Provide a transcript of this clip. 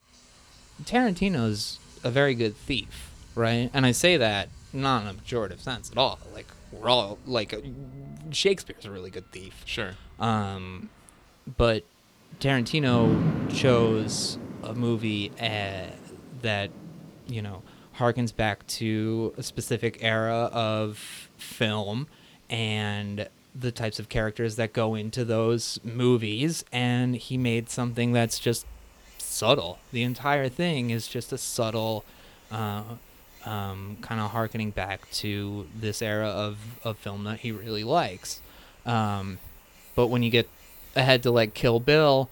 Tarantino's a very good thief, right? And I say that. Not in a pejorative sense at all. Like, we're all like a, Shakespeare's a really good thief. Sure. Um, but Tarantino chose a movie uh, that, you know, harkens back to a specific era of film and the types of characters that go into those movies. And he made something that's just subtle. The entire thing is just a subtle. Uh, um, kind of harkening back to this era of, of film that he really likes, um, but when you get ahead to like Kill Bill